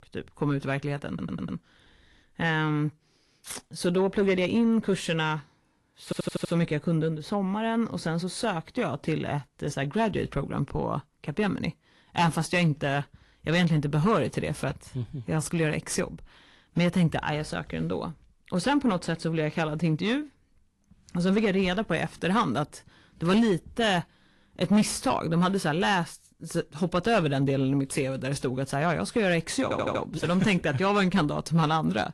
typ komma ut i verkligheten. Um, så då pluggade jag in kurserna så mycket jag kunde under sommaren. Och sen så sökte jag till ett så här, graduate program på Capgemini. Även fast jag inte, jag var egentligen inte behörig till det, för att jag skulle göra exjobb. Men jag tänkte, jag söker ändå. Och sen på något sätt så blev jag kallad till intervju. Och sen fick jag reda på i efterhand att, det var lite ett misstag. De hade så här läst, hoppat över den delen i mitt CV där det stod att så här, ja, jag ska göra exjobb. Så de tänkte att jag var en kandidat som alla andra.